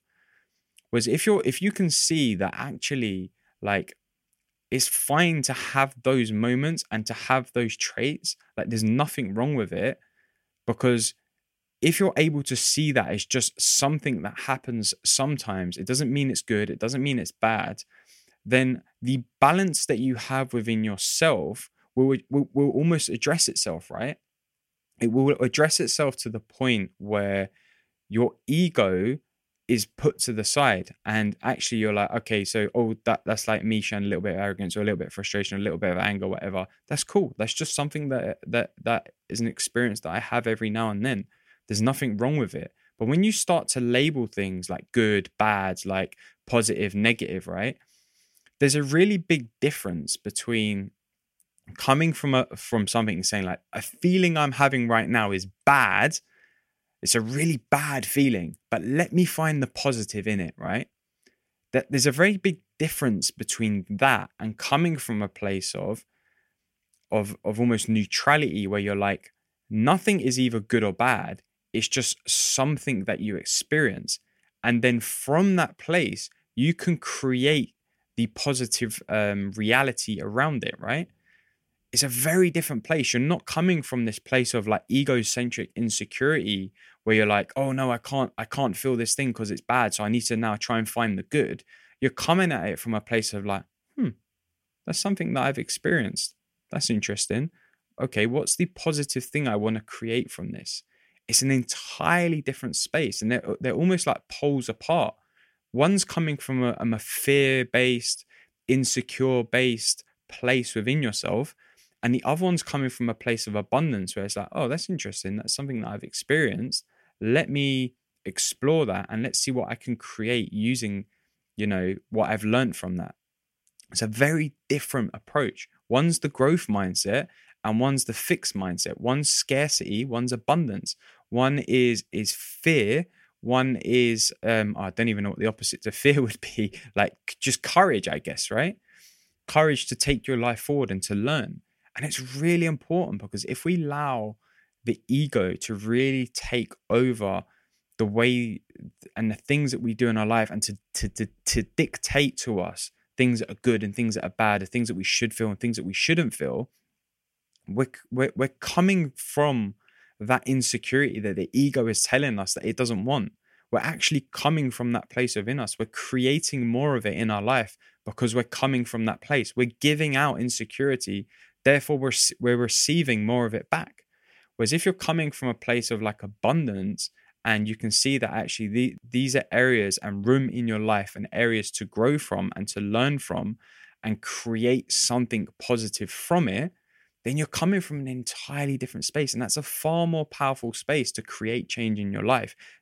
Whereas if you're, if you can see that actually like it's fine to have those moments and to have those traits, like there's nothing wrong with it. Because if you're able to see that it's just something that happens sometimes, it doesn't mean it's good. It doesn't mean it's bad. Then the balance that you have within yourself will, will, will almost address itself, right? It will address itself to the point where your ego is put to the side, and actually you're like, okay, so oh, that that's like me showing a little bit of arrogance, or a little bit of frustration, or a little bit of anger, whatever. That's cool. That's just something that that that is an experience that I have every now and then. There's nothing wrong with it. But when you start to label things like good, bad, like positive, negative, right? There's a really big difference between. Coming from a from something, saying like a feeling I'm having right now is bad. It's a really bad feeling, but let me find the positive in it. Right, that there's a very big difference between that and coming from a place of of, of almost neutrality, where you're like nothing is either good or bad. It's just something that you experience, and then from that place, you can create the positive um, reality around it. Right. It's a very different place. You're not coming from this place of like egocentric insecurity where you're like, oh no, I can't, I can't feel this thing because it's bad. So I need to now try and find the good. You're coming at it from a place of like, hmm, that's something that I've experienced. That's interesting. Okay, what's the positive thing I want to create from this? It's an entirely different space and they're, they're almost like poles apart. One's coming from a, a fear based, insecure based place within yourself. And the other one's coming from a place of abundance where it's like, "Oh, that's interesting, that's something that I've experienced. Let me explore that and let's see what I can create using you know what I've learned from that. It's a very different approach. One's the growth mindset and one's the fixed mindset. One's scarcity, one's abundance. One is is fear. One is um, oh, I don't even know what the opposite to fear would be, like just courage, I guess, right? Courage to take your life forward and to learn. And it's really important because if we allow the ego to really take over the way and the things that we do in our life and to, to, to, to dictate to us things that are good and things that are bad, the things that we should feel and things that we shouldn't feel, we're, we're, we're coming from that insecurity that the ego is telling us that it doesn't want. We're actually coming from that place within us. We're creating more of it in our life because we're coming from that place. We're giving out insecurity therefore we're, we're receiving more of it back whereas if you're coming from a place of like abundance and you can see that actually the, these are areas and room in your life and areas to grow from and to learn from and create something positive from it then you're coming from an entirely different space and that's a far more powerful space to create change in your life